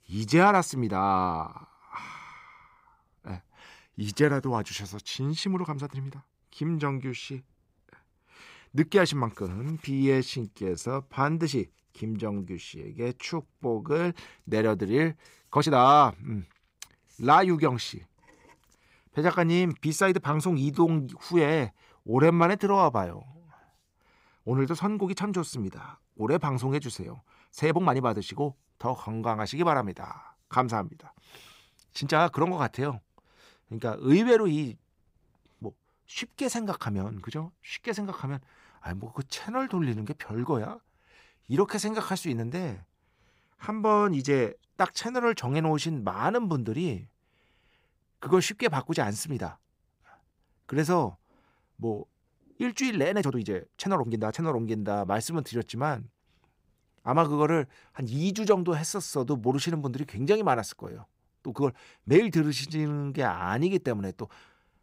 이제 알았습니다. 이제라도 와주셔서 진심으로 감사드립니다. 김정규씨. 늦게 하신 만큼 비의 신께서 반드시 김정규씨에게 축복을 내려드릴 것이다. 음. 라유경씨. 배작가님, 비사이드 방송 이동 후에 오랜만에 들어와 봐요. 오늘도 선곡이 참 좋습니다. 올해 방송해주세요. 새해 복 많이 받으시고 더 건강하시기 바랍니다. 감사합니다. 진짜 그런 것 같아요. 그러니까 의외로 이뭐 쉽게 생각하면 그죠? 쉽게 생각하면 아뭐그 채널 돌리는 게 별거야. 이렇게 생각할 수 있는데 한번 이제 딱 채널을 정해 놓으신 많은 분들이 그걸 쉽게 바꾸지 않습니다. 그래서 뭐 일주일 내내 저도 이제 채널 옮긴다. 채널 옮긴다. 말씀은 드렸지만 아마 그거를 한 2주 정도 했었어도 모르시는 분들이 굉장히 많았을 거예요. 또 그걸 매일 들으시는 게 아니기 때문에